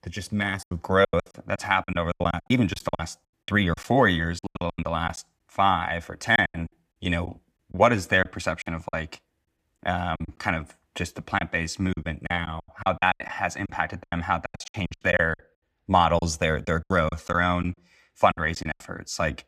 the just massive growth that's happened over the last even just the last three or four years, let alone the last five or ten, you know, what is their perception of like um, kind of just the plant-based movement now, how that has impacted them, how that's changed their models, their their growth, their own, Fundraising efforts, like